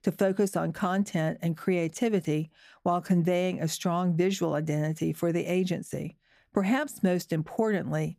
to focus on content and creativity while conveying a strong visual identity for the agency. Perhaps most importantly,